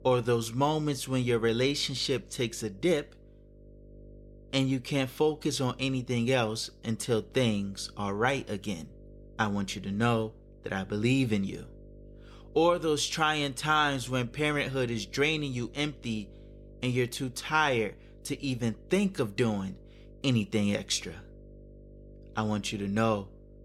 Or those moments when your relationship takes a dip and you can't focus on anything else until things are right again. I want you to know that I believe in you. Or those trying times when parenthood is draining you empty and you're too tired. To even think of doing anything extra, I want you to know